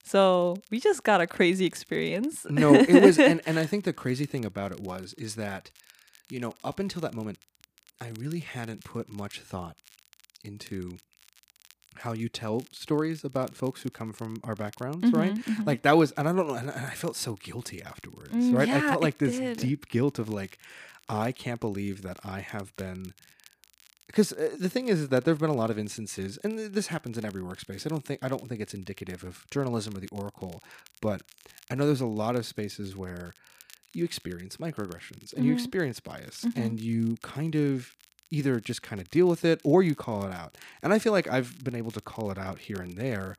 so we just got a crazy experience. No, it was. and, and I think the crazy thing about it was, is that, you know, up until that moment, I really hadn't put much thought into how you tell stories about folks who come from our backgrounds mm-hmm, right mm-hmm. like that was and i don't know and i felt so guilty afterwards mm-hmm, right yeah, i felt like this did. deep guilt of like i can't believe that i have been because the thing is, is that there have been a lot of instances and this happens in every workspace i don't think i don't think it's indicative of journalism or the oracle but i know there's a lot of spaces where you experience microaggressions and mm-hmm. you experience bias mm-hmm. and you kind of Either just kind of deal with it or you call it out. And I feel like I've been able to call it out here and there.